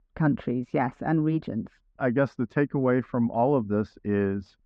countries, yes, and regions. I guess the takeaway from all of this is